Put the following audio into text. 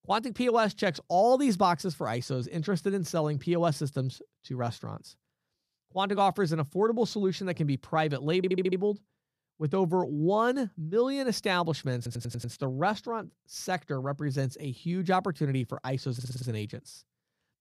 Quantic POS checks all these boxes for ISOs interested in selling POS systems to restaurants. Quantic offers an affordable solution that can be private labeled. With over 1 million establishments, the restaurant sector represents a huge opportunity for ISOs and agents.